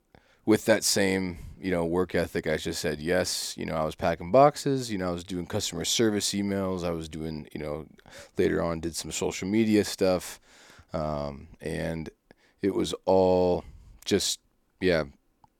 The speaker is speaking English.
with that same, you know, work ethic, I just said, yes, you know, I was packing boxes. You know, I was doing customer service emails. I was doing, you know, later on did some social media stuff. Um, and, it was all, just yeah,